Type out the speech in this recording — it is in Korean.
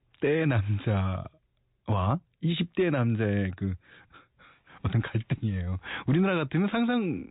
40대 남자와 20대 남자의 그 어떤 갈등이에요. 우리나라 같으면